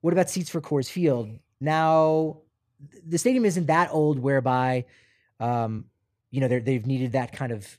what about seats for Coors field now the stadium isn't that old whereby um you know they're, they've needed that kind of